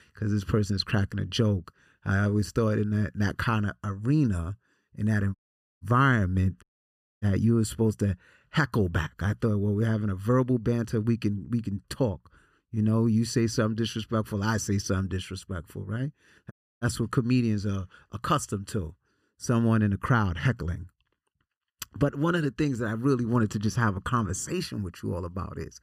this person is cracking a joke. I always thought in that, that kind of arena, in that environment that you were supposed to heckle back. I thought, well, we're having a verbal banter, we can, we can talk. You know, you say something disrespectful, I say something disrespectful, right? That's what comedians are accustomed to. Someone in the crowd heckling. But one of the things that I really wanted to just have a conversation with you all about is